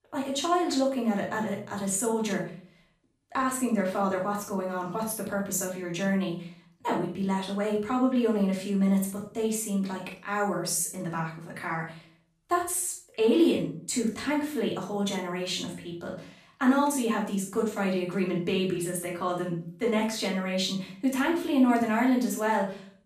like a child looking at a at a, at a soldier. Asking their father, what's going on? What's the purpose of your journey? Now we'd be let away probably only in a few minutes, but they seemed like hours in the back of a car. That's alien to thankfully a whole generation of people. And also, you have these Good Friday Agreement babies, as they call them, the next generation, who thankfully in Northern Ireland as well